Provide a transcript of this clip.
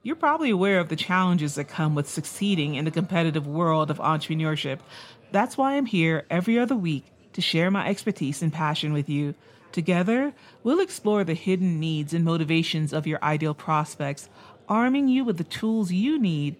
you're probably aware of the challenges that come with succeeding in the competitive world of entrepreneurship. That's why I'm here every other week to share my expertise and passion with you. Together, we'll explore the hidden needs and motivations of your ideal prospects, arming you with the tools you need